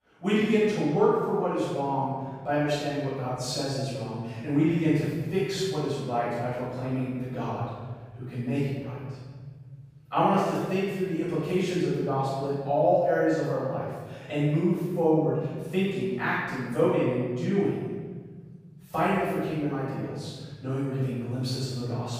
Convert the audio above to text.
we begin to work for what is wrong by understanding what God says is wrong. And we begin to fix what is right by proclaiming the God who can make it right. I want us to think through the implications of the gospel in all areas of our life and move forward thinking, acting, voting, and doing, fighting for kingdom ideals, knowing we're giving glimpses of the